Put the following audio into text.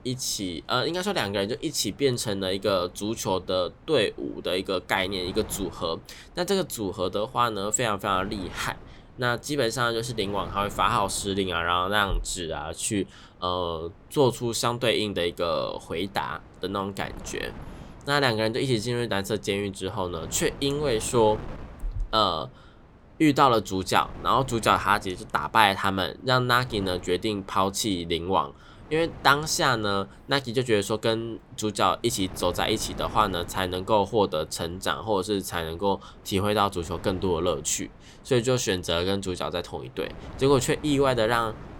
一起，呃，应该说两个人就一起变成了一个足球的队伍的一个概念，一个组合。那这个组合的话呢，非常非常厉害。那基本上就是灵王他会发号施令啊，然后让纸啊去呃做出相对应的一个回答的那种感觉。那两个人就一起进入蓝色监狱之后呢，却因为说呃遇到了主角，然后主角他吉就打败了他们，让 Nagi 呢决定抛弃灵王。因为当下呢 n i k e 就觉得说跟主角一起走在一起的话呢，才能够获得成长，或者是才能够体会到足球更多的乐趣，所以就选择跟主角在同一队。结果却意外的让